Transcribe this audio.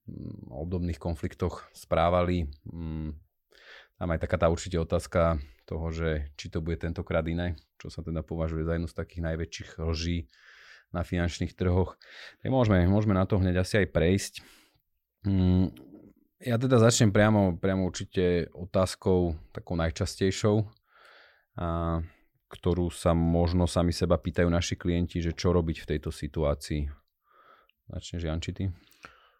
obdobných konfliktoch správali. Tam aj taká tá určite otázka toho, že či to bude tentokrát iné, čo sa teda považuje za jednu z takých najväčších lží, na finančných trhoch. Tak môžeme, môžeme, na to hneď asi aj prejsť. Ja teda začnem priamo, priamo určite otázkou takou najčastejšou, a ktorú sa možno sami seba pýtajú naši klienti, že čo robiť v tejto situácii. Začneš žiančitý.